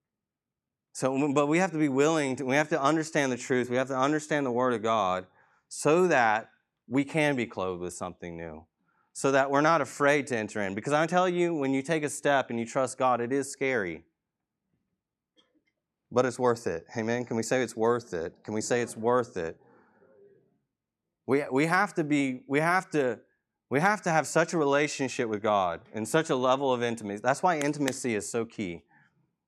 So but we have to be willing to, we have to understand the truth, we have to understand the word of God. So that we can be clothed with something new. So that we're not afraid to enter in. Because I tell you, when you take a step and you trust God, it is scary. But it's worth it. Amen. Can we say it's worth it? Can we say it's worth it? We we have to be, we have to, we have to have such a relationship with God and such a level of intimacy. That's why intimacy is so key.